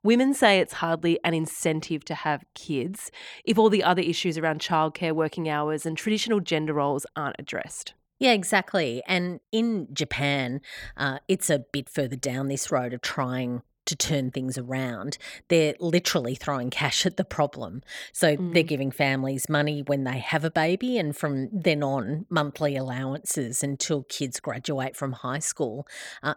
women say it's hardly an incentive to have kids if all the other issues around childcare, working hours, and traditional gender roles aren't addressed. Yeah, exactly. And in Japan, uh, it's a bit further down this road of trying. To turn things around, they're literally throwing cash at the problem. So mm. they're giving families money when they have a baby, and from then on, monthly allowances until kids graduate from high school. Uh,